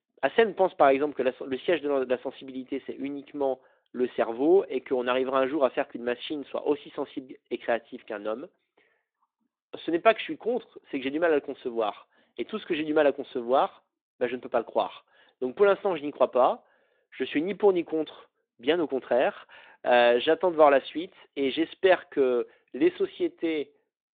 Asen pense par exemple que la, le siège de la sensibilité c'est uniquement le cerveau et qu'on arrivera un jour à faire qu'une machine soit aussi sensible et créative qu'un homme. Ce n'est pas que je suis contre, c'est que j'ai du mal à le concevoir. Et tout ce que j'ai du mal à concevoir, bah je ne peux pas le croire. Donc pour l'instant, je n'y crois pas. Je suis ni pour ni contre, bien au contraire. Euh, j'attends de voir la suite et j'espère que les sociétés